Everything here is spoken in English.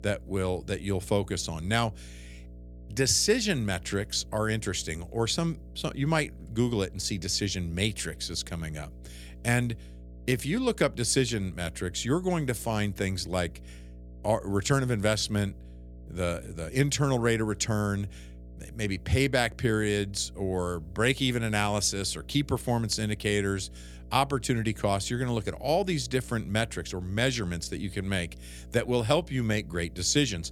that will that you'll focus on now Decision metrics are interesting, or some, some you might Google it and see decision matrix is coming up. And if you look up decision metrics, you're going to find things like return of investment, the, the internal rate of return. Maybe payback periods or break even analysis or key performance indicators, opportunity costs. You're going to look at all these different metrics or measurements that you can make that will help you make great decisions.